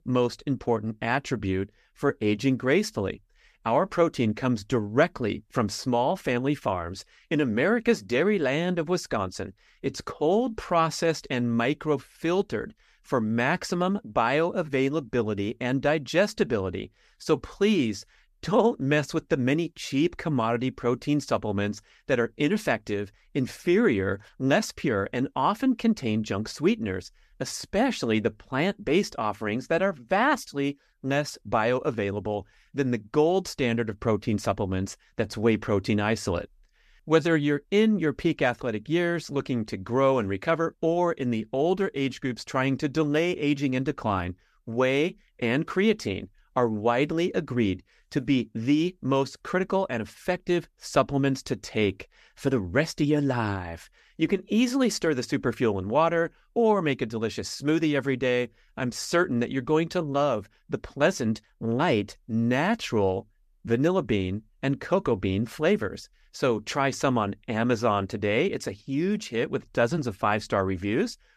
most important attribute for aging gracefully our protein comes directly from small family farms in America's dairy land of Wisconsin. It's cold processed and micro filtered for maximum bioavailability and digestibility. So please, don't mess with the many cheap commodity protein supplements that are ineffective, inferior, less pure, and often contain junk sweeteners, especially the plant based offerings that are vastly less bioavailable than the gold standard of protein supplements that's whey protein isolate. Whether you're in your peak athletic years looking to grow and recover, or in the older age groups trying to delay aging and decline, whey and creatine. Are widely agreed to be the most critical and effective supplements to take for the rest of your life. You can easily stir the superfuel in water or make a delicious smoothie every day. I'm certain that you're going to love the pleasant, light, natural vanilla bean and cocoa bean flavors. So try some on Amazon today. It's a huge hit with dozens of five star reviews